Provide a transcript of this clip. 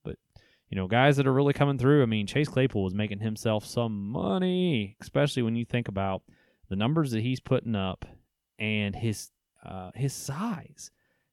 But you know, guys that are really coming through. I mean, Chase Claypool was making himself some money, especially when you think about the numbers that he's putting up and his uh, his size.